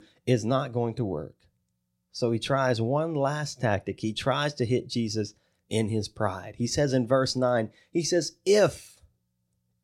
is not going to work. So he tries one last tactic. He tries to hit Jesus in his pride. He says in verse nine, He says, If,